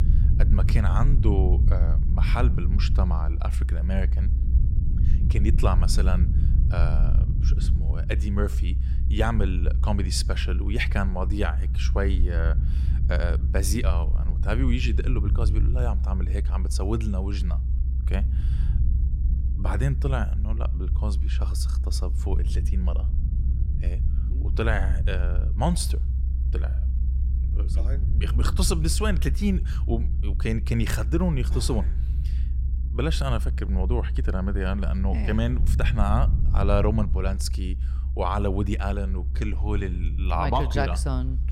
قد ما كان عنده محل بالمجتمع الافريكان امريكان كان يطلع مثلا آه، شو اسمه آه، ادي ميرفي يعمل كوميدي سبيشال ويحكي عن مواضيع هيك شوي بذيئه آه، آه، ويجي يدق له بالكوزبي يقول له لا يا عم تعمل هيك عم بتسودلنا لنا وجنا اوكي بعدين طلع انه لا بالكوزبي شخص اختصب فوق 30 مره ايه مم. وطلع مونستر آه، طلع صحيح. بيختصب نسوان 30 و... وكان كان يخدرهم يختصبهم بلشت انا افكر بالموضوع حكيت لماديان لانه كمان فتحنا على رومان بولانسكي وعلى ودي الن وكل هول العباقره مايكل